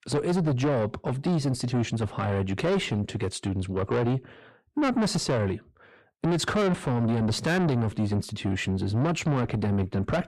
So, is it the job of these institutions of higher education to get students' work ready? Not necessarily. In its current form, the understanding of these institutions is much more academic than